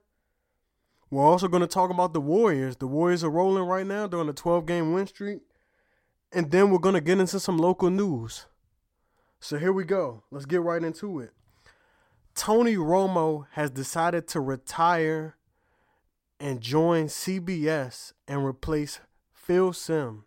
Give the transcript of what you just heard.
We're also gonna talk about the Warriors. The Warriors are rolling right now during a 12 game win streak. And then we're gonna get into some local news. So here we go. Let's get right into it. Tony Romo has decided to retire and join CBS and replace Phil